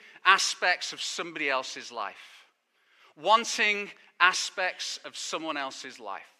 aspects of somebody else's life, wanting aspects of someone else's life.